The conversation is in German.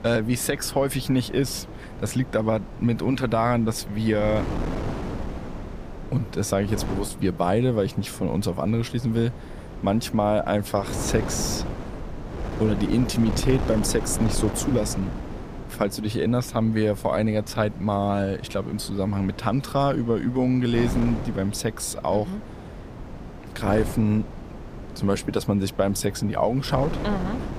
wie Sex häufig nicht ist. Das liegt aber mitunter daran, dass wir... Und das sage ich jetzt bewusst, wir beide, weil ich nicht von uns auf andere schließen will, manchmal einfach Sex oder die Intimität beim Sex nicht so zulassen. Falls du dich erinnerst, haben wir vor einiger Zeit mal, ich glaube im Zusammenhang mit Tantra, über Übungen gelesen, die beim Sex auch mhm. greifen zum Beispiel, dass man sich beim Sex in die Augen schaut. Mhm.